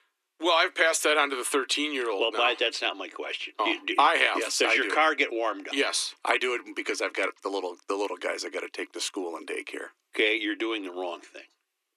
Well, I've passed that on to the 13 year old. Well, by, that's not my question. Oh. Do, do, I have. Yes, does I your do. car get warmed up? Yes, I do it because I've got the little the little guys I got to take to school and daycare. Okay, you're doing the wrong thing.